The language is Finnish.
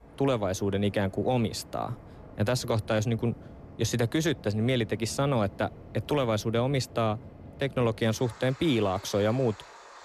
tulevaisuuden ikään kuin omistaa. Ja tässä kohtaa jos niin kuin jos sitä kysyttäisiin, niin mielitekin sanoa, että, että, tulevaisuuden omistaa teknologian suhteen piilaakso ja muut